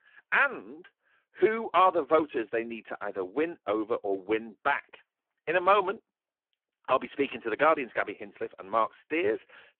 And who are the voters they need to either win over or win back? In a moment, I'll be speaking to The Guardian's Gabby Hinsliff and Mark Steers,